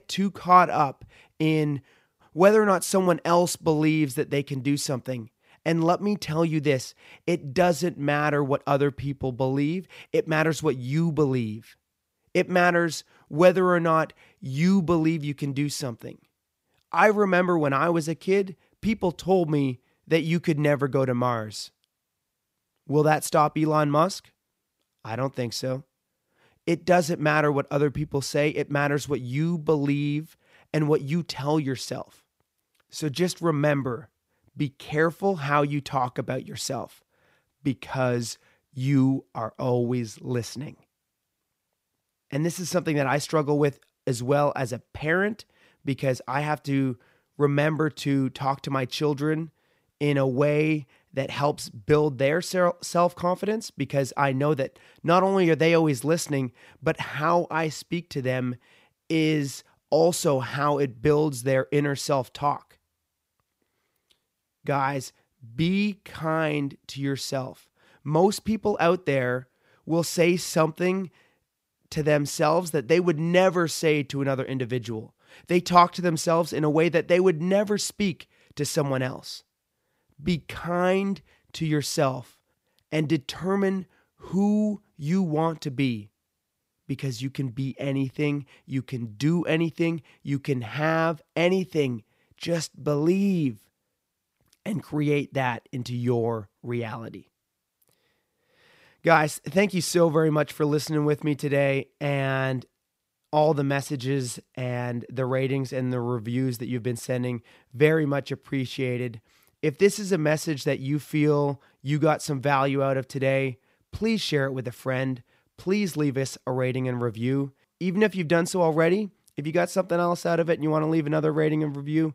too caught up in whether or not someone else believes that they can do something. And let me tell you this it doesn't matter what other people believe, it matters what you believe. It matters whether or not you believe you can do something. I remember when I was a kid, people told me that you could never go to Mars. Will that stop Elon Musk? I don't think so. It doesn't matter what other people say, it matters what you believe and what you tell yourself. So just remember be careful how you talk about yourself because you are always listening. And this is something that I struggle with as well as a parent because I have to remember to talk to my children in a way. That helps build their self confidence because I know that not only are they always listening, but how I speak to them is also how it builds their inner self talk. Guys, be kind to yourself. Most people out there will say something to themselves that they would never say to another individual, they talk to themselves in a way that they would never speak to someone else be kind to yourself and determine who you want to be because you can be anything you can do anything you can have anything just believe and create that into your reality guys thank you so very much for listening with me today and all the messages and the ratings and the reviews that you've been sending very much appreciated if this is a message that you feel you got some value out of today, please share it with a friend. Please leave us a rating and review, even if you've done so already. If you got something else out of it and you want to leave another rating and review,